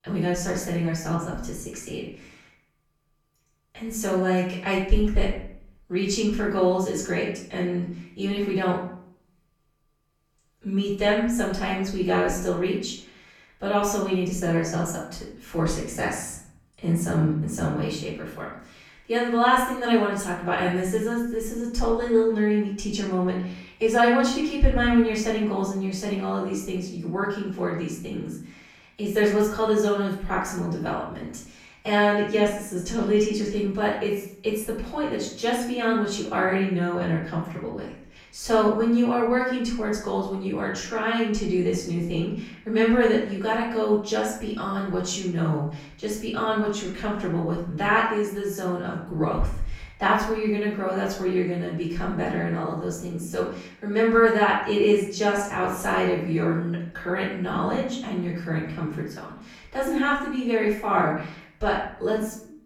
and we got to start setting ourselves up to succeed and so, like, I think that reaching for goals is great, and even if we don't meet them, sometimes we gotta still reach, but also we need to set ourselves up to, for success in some in some way, shape or form. The other the last thing that I want to talk about, and this is a this is a totally little nerdy teacher moment is that I want you to keep in mind when you're setting goals and you're setting all of these things, you're working for these things is there's what's called the zone of proximal development. And yes, this is totally a teacher thing, but it's, it's the point that's just beyond what you already know and are comfortable with. So, when you are working towards goals, when you are trying to do this new thing, remember that you got to go just beyond what you know, just beyond what you're comfortable with. That is the zone of growth. That's where you're going to grow. That's where you're going to become better, and all of those things. So, remember that it is just outside of your current knowledge and your current comfort zone. Doesn't have to be very far, but let's